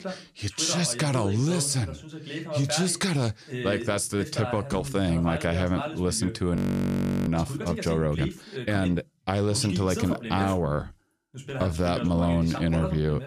you just got to listen you just got to like that's the typical thing like i haven't listened to enough of joe rogan and i listened to like an hour of that malone interview